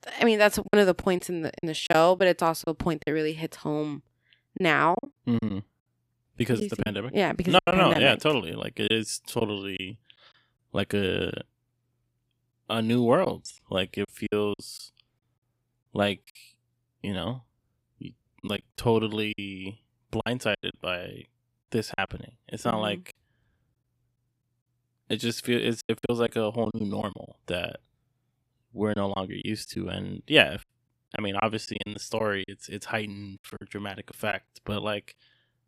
I mean that's one of the points in the in the show, but it's also a point that really hits home now, mm-hmm. because of the think? pandemic, yeah because no of no the no, yeah totally, like it is totally like a a new world like it feels like you know like totally blindsided by this happening it's not mm-hmm. like it just feels it feels like a whole new normal that we're no longer used to and yeah if, i mean obviously in the story it's it's heightened for dramatic effect but like